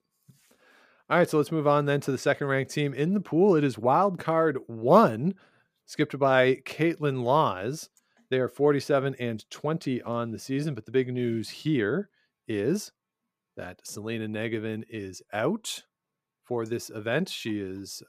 all right so let's move on then to the second ranked team in the pool it is wild card one skipped by caitlin laws they are 47 and 20 on the season but the big news here is that selena Negavin is out for this event she is